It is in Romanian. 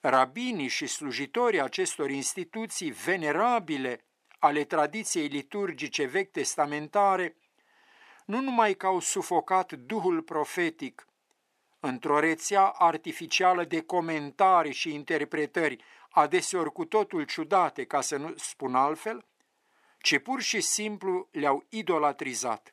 Rabinii și slujitorii acestor instituții venerabile ale tradiției liturgice vechi testamentare nu numai că au sufocat Duhul Profetic, într-o rețea artificială de comentarii și interpretări, adeseori cu totul ciudate, ca să nu spun altfel, ce pur și simplu le-au idolatrizat.